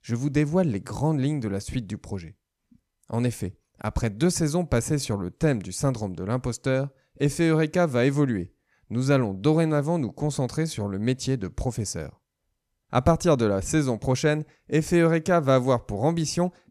je vous dévoile les grandes lignes de la suite du projet. En effet. Après deux saisons passées sur le thème du syndrome de l'imposteur, EFE Eureka va évoluer. Nous allons dorénavant nous concentrer sur le métier de professeur. À partir de la saison prochaine, EFE Eureka va avoir pour ambition